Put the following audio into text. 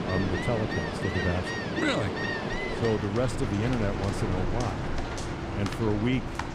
on the telecast of The Bachelor. Really? So the rest of the internet wants to know why. And for a week,